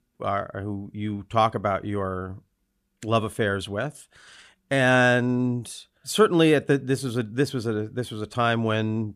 are who you talk about your love affairs with and certainly at the this was a this was a this was a time when